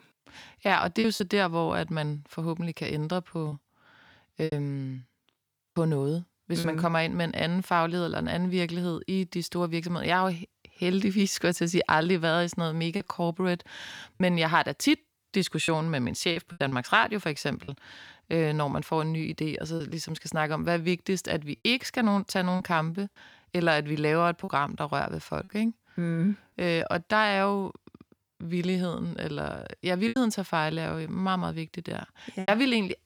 Ja, og det er jo så der, hvor at man forhåbentlig kan ændre på øhm, på noget, hvis mm. man kommer ind med en anden faglighed eller en anden virkelighed i de store virksomheder. Jeg er jo heldigvis, skulle jeg til at sige, aldrig været i sådan noget mega-corporate, men jeg har da tit diskussioner med min chef på Danmarks Radio, for eksempel, når man får en ny idé, og så ligesom skal snakke om, hvad er vigtigst, at vi ikke skal nogen, tage nogen kampe, eller at vi laver et program, der rører ved folk, ikke? Mm. Og der er jo villigheden, eller... Ja, villigheden til at fejle er jo meget, meget vigtigt, der. Ja. Jeg ville egentlig